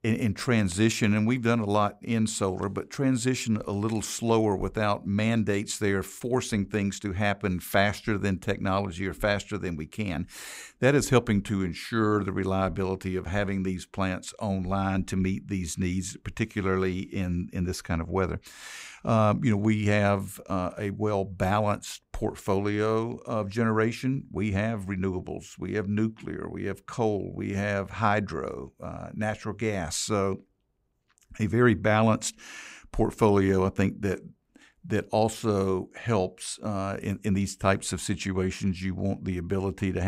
in transition, and we've done a lot in solar, but transition a little slower without mandates. They are forcing things to happen faster than technology or faster than we can. That is helping to ensure the reliability of having these plants online to meet these needs, particularly in, in this kind of weather. Um, you know, we have uh, a well balanced portfolio of generation we have renewables we have nuclear we have coal we have hydro uh, natural gas so a very balanced portfolio I think that that also helps uh, in in these types of situations you want the ability to